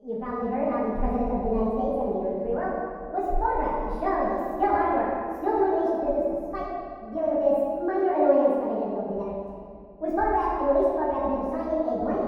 you've probably heard how the president of the United States and leader of the free world. Was photographed to show that he's still hard at work, still doing the nation's business despite dealing with this minor annoyance of a deadly global pandemic. Was photographed and released a photograph of him signing a blank